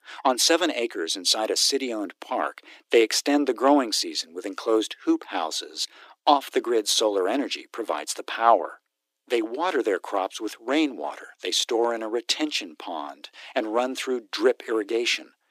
On seven acres inside a city owned park, they extend the growing season with enclosed hoop houses. Off the grid solar energy provides the power. They water their crops with rainwater, they store in a retention pond and run through drip irrigation.